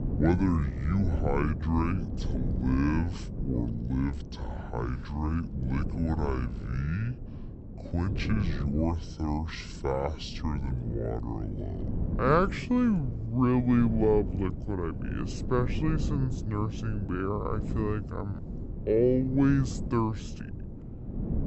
whether you hydrate to live or live to hydrate, Liquid IV quenches your thirst faster than water alone. I actually really love Liquid IV, especially since nursing bear, I feel like I'm always thirsty.